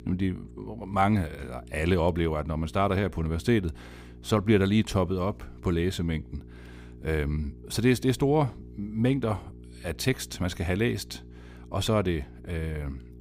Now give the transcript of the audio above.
de, mange alle oplever, at når man starter her på universitetet, så bliver der lige toppet op på læsemængden. Så det er store mængder af tekst, man skal have læst. Og så er det